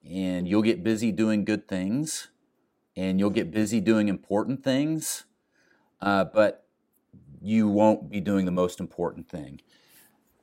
and you'll get busy doing good things and you'll get busy doing important things, uh, but you won't be doing the most important thing.